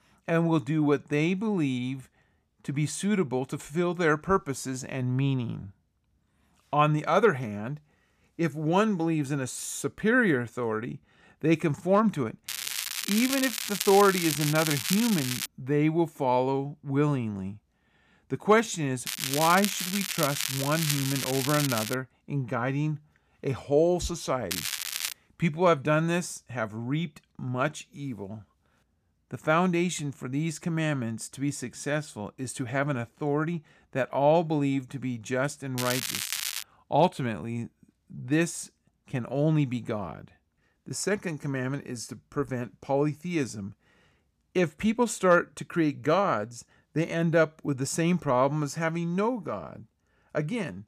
and will do what they believe to be suitable to fulfill their purposes and meaning. On the other hand, if one believes in a superior authority, they conform to it. Even if the authority is another human, they will follow willingly. The question is, why should we trust one human over another in guiding a whole society? People who have done this have reaped much evil. The foundation for these commandments to be successful is to have an authority that all believe to be just and righteous. Ultimately, this can only be God. The second commandment is to prevent polytheism. If people start to create gods, they end up with the same problem as having no God. Again,